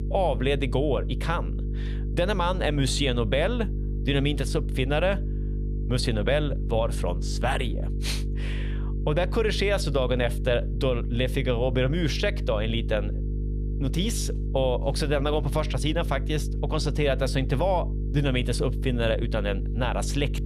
avled igår i Kan. Denna man är Museer Nobel, dynamitens uppfinnare. Museer Nobel var från Sverige. Och där korrigeras och dagen efter då Le Figaro ber om ursäkt, en liten notis och också denna gång på första sidan faktiskt och konstaterar att det alltså inte var dynamitens uppfinnare utan en nära